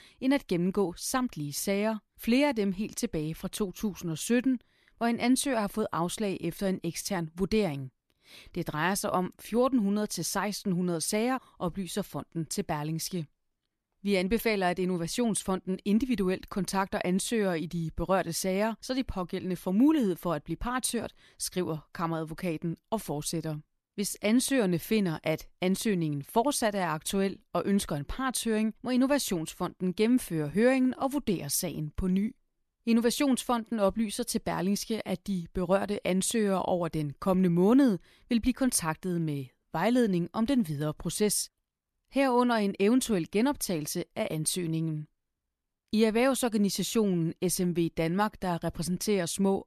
end at gennemgå samtlige sager. Flere af dem helt tilbage fra 2017, hvor en ansøger har fået afslag efter en ekstern vurdering. Det drejer sig om 1400-1600 sager, oplyser fonden til Berlingske. Vi anbefaler, at Innovationsfonden individuelt kontakter ansøgere i de berørte sager, så de pågældende får mulighed for at blive partsørt, skriver kammeradvokaten og fortsætter. Hvis ansøgerne finder, at ansøgningen fortsat er aktuel og ønsker en partshøring, må Innovationsfonden gennemføre høringen og vurdere sagen på ny. Innovationsfonden oplyser til Berlingske, at de berørte ansøgere over den kommende måned vil blive kontaktet med vejledning om den videre proces herunder en eventuel genoptagelse af ansøgningen. I erhvervsorganisationen SMV Danmark, der repræsenterer små